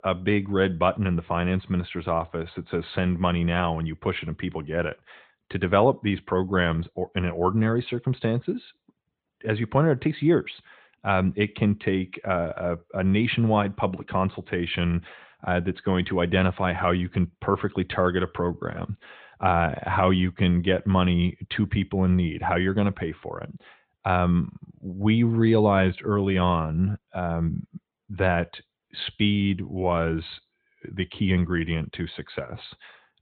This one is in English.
a big red button in the finance minister's office that says send money now, and you push it and people get it. To develop these programs or, in ordinary circumstances, as you pointed out, it takes years. Um, it can take a, a, a nationwide public consultation uh, that's going to identify how you can perfectly target a program, uh, how you can get money to people in need, how you're going to pay for it. Um, we realized early on um, that. Speed was the key ingredient to success.